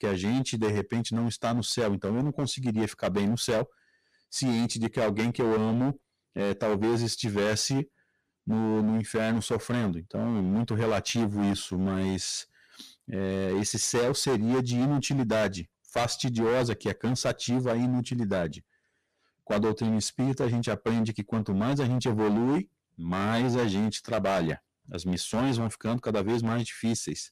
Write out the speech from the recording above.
a gente de repente não está no céu. então eu não conseguiria ficar bem no céu ciente de que alguém que eu amo é, talvez estivesse no, no inferno sofrendo. então é muito relativo isso, mas é, esse céu seria de inutilidade fastidiosa que é cansativa a inutilidade. com a doutrina espírita, a gente aprende que quanto mais a gente evolui, mais a gente trabalha. As missões vão ficando cada vez mais difíceis.